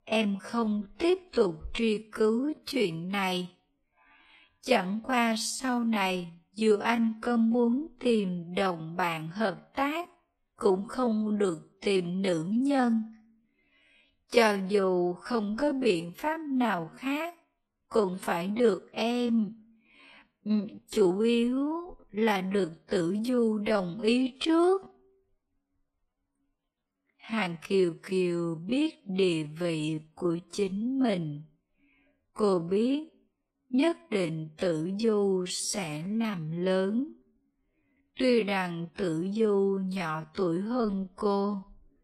Em không tiếp tục truy cứu chuyện này Chẳng qua sau này dù anh có muốn tìm đồng bạn hợp tác Cũng không được tìm nữ nhân Cho dù không có biện pháp nào khác Cũng phải được em m- Chủ yếu là được tử du đồng ý trước Hàng Kiều Kiều biết địa vị của chính mình Cô biết nhất định tử du sẽ làm lớn Tuy rằng tử du nhỏ tuổi hơn cô